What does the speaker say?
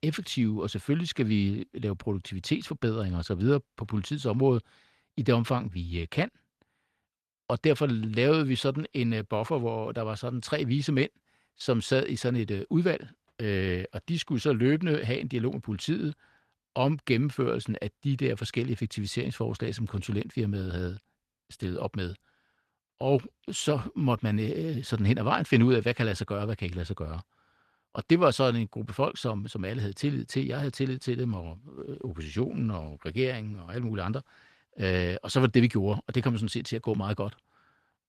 effektiv, og selvfølgelig skal vi lave produktivitetsforbedringer osv. på politiets område i det omfang, vi kan. Og derfor lavede vi sådan en buffer, hvor der var sådan tre vise mænd, som sad i sådan et udvalg, og de skulle så løbende have en dialog med politiet om gennemførelsen af de der forskellige effektiviseringsforslag, som konsulentfirmaet havde stillet op med og så måtte man sådan hen ad vejen finde ud af, hvad kan lade sig gøre, hvad kan ikke lade sig gøre. Og det var sådan en gruppe folk, som, alle havde tillid til. Jeg havde tillid til dem, og oppositionen, og regeringen, og alle mulige andre. Og så var det det, vi gjorde, og det kom sådan set til at gå meget godt.